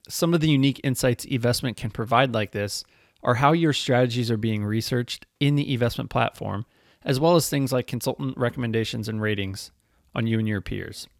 Some of the unique insights investment can provide like this are how your strategies are being researched in the investment platform as well as things like consultant recommendations and ratings on you and your peers